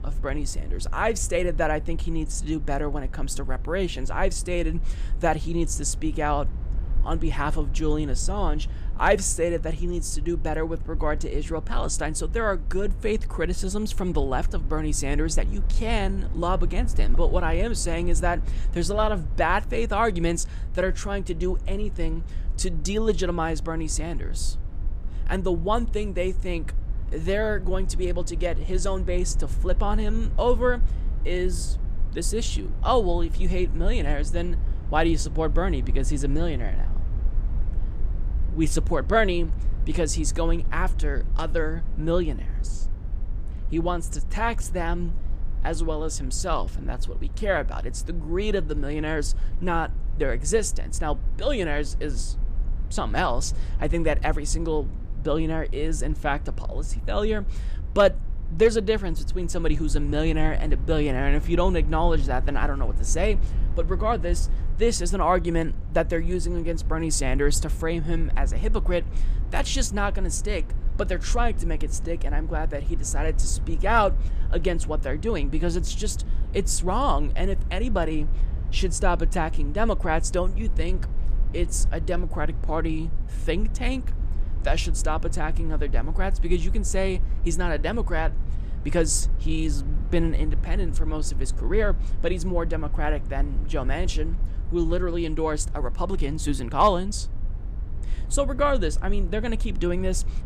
of Bernie Sanders. I've stated that I think he needs to do better when it comes to reparations. I've stated that he needs to speak out on behalf of Julian Assange. I've stated that he needs to do better with regard to Israel Palestine. So there are good faith criticisms from the left of Bernie Sanders that you can lob against him. But what I am saying is that there's a lot of bad faith arguments that are trying to do anything to delegitimize Bernie Sanders. And the one thing they think they're going to be able to get his own base to flip on him over. Is this issue? Oh, well, if you hate millionaires, then why do you support Bernie? Because he's a millionaire now. We support Bernie because he's going after other millionaires. He wants to tax them as well as himself, and that's what we care about. It's the greed of the millionaires, not their existence. Now, billionaires is. Something else. I think that every single billionaire is, in fact, a policy failure. But there's a difference between somebody who's a millionaire and a billionaire. And if you don't acknowledge that, then I don't know what to say. But regardless, this is an argument that they're using against Bernie Sanders to frame him as a hypocrite. That's just not going to stick. But they're trying to make it stick. And I'm glad that he decided to speak out against what they're doing because it's just, it's wrong. And if anybody should stop attacking Democrats, don't you think? It's a Democratic Party think tank that should stop attacking other Democrats because you can say he's not a Democrat because he's been an independent for most of his career, but he's more Democratic than Joe Manchin, who literally endorsed a Republican, Susan Collins. So, regardless, I mean, they're going to keep doing this.